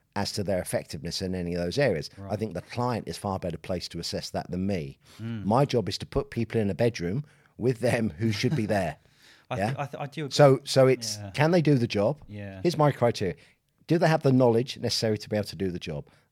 as to their effectiveness in any of those areas right. i think the client is far better placed to assess that than me mm. my job is to put people in a bedroom with them who should be there I, yeah? th- I, th- I do agree. so so it's yeah. can they do the job yeah here's my criteria do they have the knowledge necessary to be able to do the job